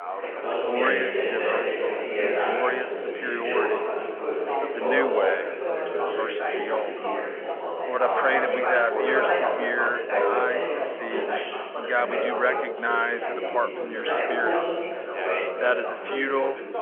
the glorious difference and the glorious superiority of the new way versus the old. Lord, I pray that we'd have ears to hear and eyes to see. And God, we do recognize that apart from your spirit, that is a futile.